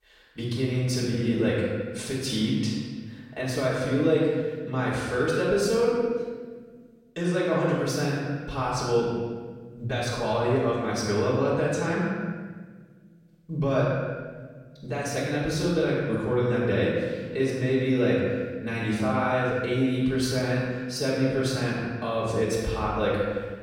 beginning to be like fatigued. And so I feel like my first episode is like hundred percent possible best quality of my skill level at that time. But that second episode that I recorded in that day is maybe like ninety five eighty percent, seventy percent of its pot like